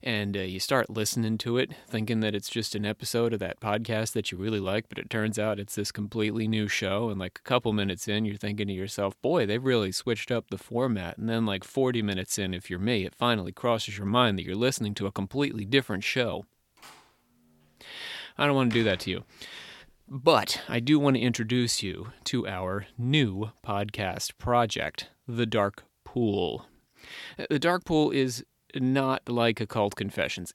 and uh, you start listening to it thinking that it's just an episode of that podcast that you really like but it turns out it's this completely new show and like a couple minutes in you're thinking to yourself boy they've really switched up the format and then like 40 minutes in if you're me it finally crosses your mind that you're listening to a completely different show I don't want to do that to you. But I do want to introduce you to our new podcast project, The Dark Pool. The Dark Pool is not like Occult Confessions.